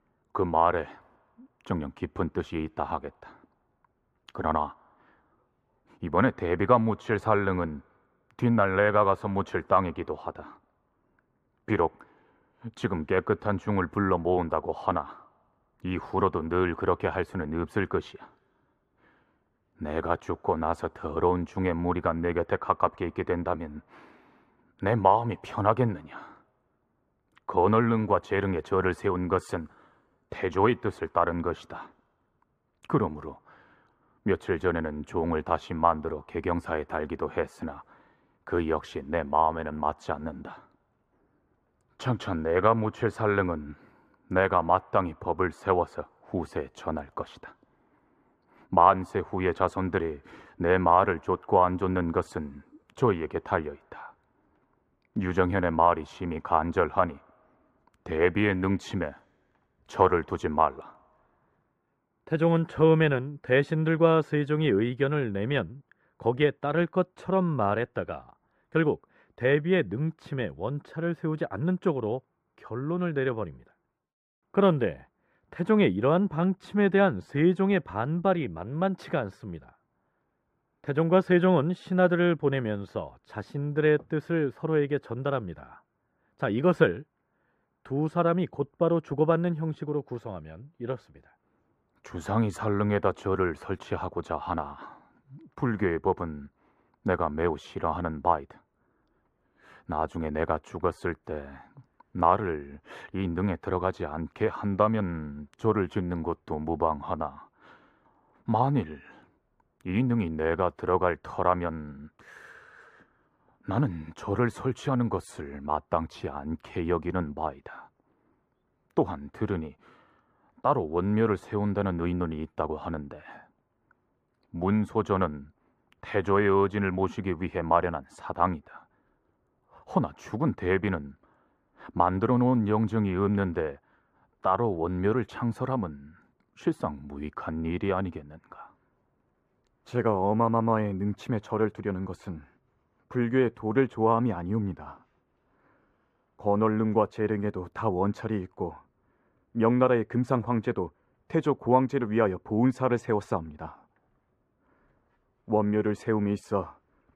그 말에 정녕 깊은 뜻이 있다 하겠다. 그러나 이번에 대비가 묻힐 산릉은 뒷날 내가 가서 묻힐 땅이기도 하다. 비록 지금 깨끗한 중을 불러 모은다고 하나, 이후로도 늘 그렇게 할 수는 없을 것이야. 내가 죽고 나서 더러운 중의 무리가 내 곁에 가깝게 있게 된다면, 내 마음이 편하겠느냐. 건얼릉과 재릉에 저를 세운 것은 태조의 뜻을 따른 것이다. 그러므로 며칠 전에는 종을 다시 만들어 개경사에 달기도 했으나, 그 역시 내 마음에는 맞지 않는다. 창천 내가 모칠 살능은 내가 마땅히 법을 세워서 후세에 전할 것이다. 만세 후의 자손들이 내 말을 좇고 안 좇는 것은 저희에게 달려 있다. 유정현의 말이 심히 간절하니 대비의 능침에 저를 두지 말라. 태종은 처음에는 대신들과 세종이 의견을 내면 거기에 따를 것처럼 말했다가 결국 대비의 능침에 원차를 세우지 않는 쪽으로 결론을 내려버립니다. 그런데 태종의 이러한 방침에 대한 세종의 반발이 만만치가 않습니다. 태종과 세종은 신하들을 보내면서 자신들의 뜻을 서로에게 전달합니다. 자 이것을 두 사람이 곧바로 주고받는 형식으로 구성하면 이렇습니다. 주상이 살릉에다 저를 설치하고자 하나 불교의 법은 내가 매우 싫어하는 바이든 나중에 내가 죽었을 때 나를 이 능에 들어가지 않게 한다면 저를 짓는 것도 무방하나. 만일 이 능이 내가 들어갈 터라면 나는 저를 설치하는 것을 마땅치 않게 여기는 바이다. 또한 들으니 따로 원묘를 세운다는 의논이 있다고 하는데, 문소전은 태조의 어진을 모시기 위해 마련한 사당이다. 허나 죽은 대비는 만들어 놓은 영정이 없는데 따로 원묘를 창설함은 실상 무익한 일이 아니겠는가? 제가 어마마마의 능침에 절을 두려는 것은 불교의 도를 좋아함이 아니옵니다. 건얼릉과 재릉에도 다 원찰이 있고 명나라의 금상 황제도 태조 고황제를 위하여 보은사를 세웠사옵니다. 원묘를 세움이 있어